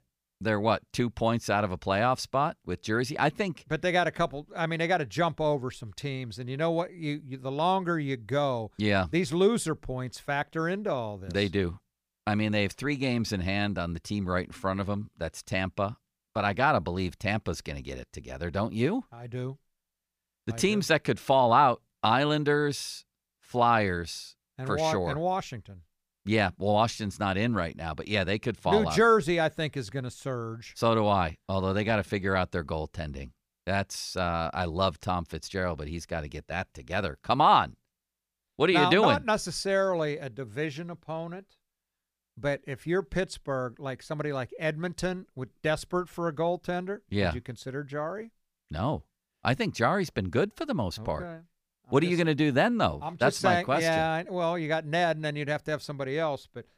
they're what, 2 points out of a playoff spot with Jersey. I think. But they got a couple I mean they got to jump over some teams and you know what you, you the longer you go, yeah, these loser points factor into all this. They do. I mean, they have three games in hand on the team right in front of them. That's Tampa. But I got to believe Tampa's going to get it together, don't you? I do. The I teams do. that could fall out, Islanders, Flyers, and for Wa- sure. And Washington. Yeah, well, Washington's not in right now, but yeah, they could fall New out. New Jersey, I think, is going to surge. So do I, although they got to figure out their goaltending. That's, uh I love Tom Fitzgerald, but he's got to get that together. Come on. What are now, you doing? Not necessarily a division opponent but if you're pittsburgh like somebody like edmonton would desperate for a goaltender yeah. would you consider jari no i think jari's been good for the most part okay. what just, are you going to do then though I'm that's just my saying, question yeah, well you got ned and then you'd have to have somebody else but